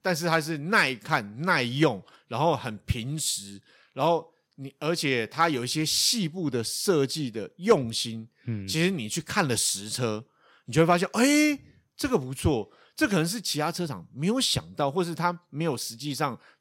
但是它是耐看耐用，然后很平实，然后。你而且它有一些细部的设计的用心，嗯，其实你去看了实车，你就会发现，哎、欸，这个不错，这個、可能是其他车厂没有想到，或是他没有实际上